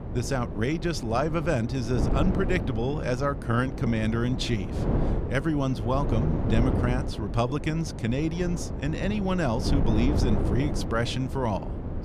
this outrageous live event is as unpredictable as our current commander in chief. Everyone's welcome, democrats, republicans, Canadians, and anyone else who believes in free expression for all.